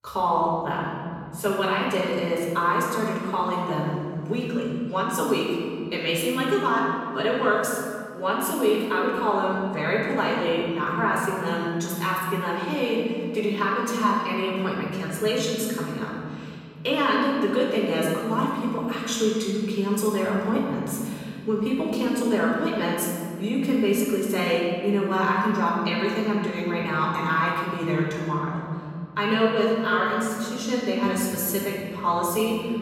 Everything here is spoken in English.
call them. So what I did is I started calling them weekly, once a week. It may seem like a lot, but it works. Once a week, I would call them very politely, not harassing them, just asking them, Hey, did you happen to have any appointment cancellations coming up? And the good thing is a lot of people actually do cancel their appointments. When people cancel their appointments, you can basically say, you know what? I can drop everything I'm doing right now and I can be there tomorrow. I know with our institution, they had a specific policy